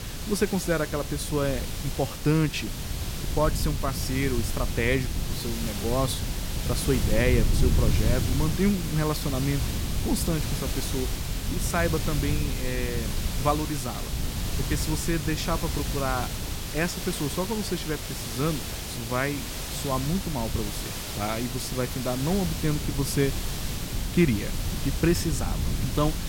se você considera aquela pessoa importante, que pode ser um parceiro estratégico para o seu negócio, para sua ideia, para o seu projeto, mantenha um relacionamento constante com essa pessoa e saiba também é, valorizá-la. Porque se você deixar para procurar essa pessoa, só quando você estiver precisando, isso vai soar muito mal para você, tá? E você vai findar não obtendo o que você queria, o que precisava. Então,